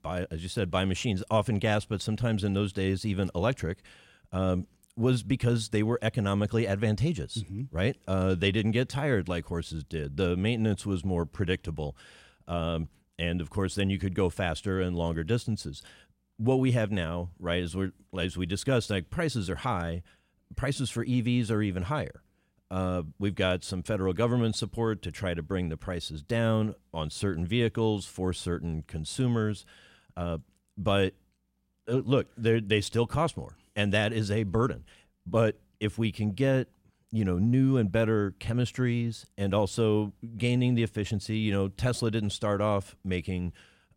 by as you said by machines often gas but sometimes in those days even electric um, was because they were economically advantageous mm-hmm. right uh, they didn't get tired like horses did the maintenance was more predictable um, and of course then you could go faster and longer distances what we have now right as, we're, as we discussed like prices are high prices for evs are even higher uh, we've got some federal government support to try to bring the prices down on certain vehicles for certain consumers uh, but look they still cost more and that is a burden but if we can get you know, new and better chemistries and also gaining the efficiency. You know, Tesla didn't start off making